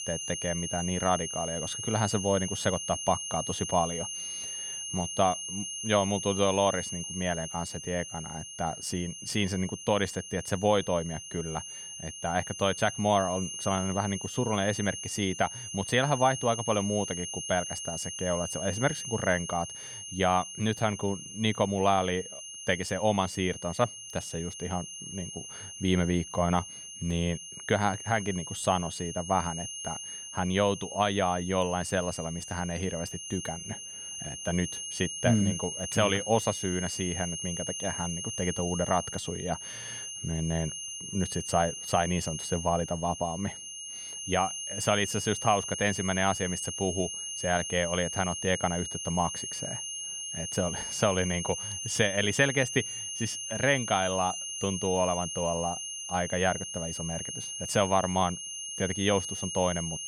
tekemään mitään niin radikaalia, koska kyllähän se voi niin kuin, sekoittaa pakkaa tosi paljon. Mutta joo, mulle tuli tuo Loris niinku, mieleen kanssa heti ekana, että siinä siin se niinku, todistettiin, että se voi toimia kyllä. Että ehkä toi Jack Moore on sellainen vähän niinku, surullinen esimerkki siitä, mutta siellähän vaihtuu aika paljon muutakin kuin pelkästään se keula. Se, esimerkiksi renkaat. Ja nythän kun Niko Mullali teki sen oman siirtonsa tässä just ihan niinku, viime viikkoina, niin kyllä hän, hänkin niinku, sanoi siitä vähän, että hän joutui ajaa jollain sellaisella, mistä hän ei hirveästi tykännyt että nyt sitten, mm. niin kuin, että se oli osa syynä siihen, että minkä takia hän niin kuin teki tuon uuden ratkaisun ja, niin, niin, nyt sitten sai, sai, niin sanotusti valita vapaammin. Ja se oli itse asiassa just hauska, että ensimmäinen asia, mistä se puhui, sen jälkeen oli, että hän otti ekana yhteyttä maksikseen. Että se oli, se oli niin kuin se, eli selkeästi siis renkailla tuntuu olevan tuolla aika järkyttävä iso merkitys. Että se on varmaan, tietenkin joustus on toinen,